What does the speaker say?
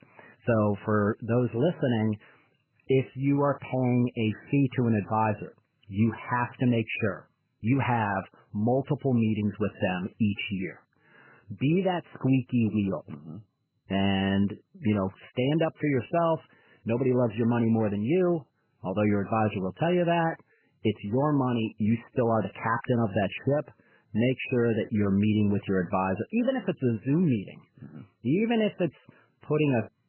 so for those listening if you are paying a fee to an advisor you have to make sure you have multiple meetings with them each year be that squeaky wheel mm-hmm. and you know stand up for yourself nobody loves your money more than you although your advisor will tell you that it's your money you still are the captain of that ship make sure that you're meeting with your advisor even if it's a zoom meeting mm-hmm. even if it's putting a